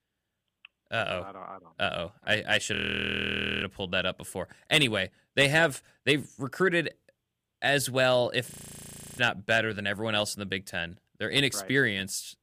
oh. I don't, I don't. Uh oh. I, I should have pulled that up before. Anyway, they have they've recruited as well, if not better, than everyone else in the Big Ten. They're inexperienced. Right.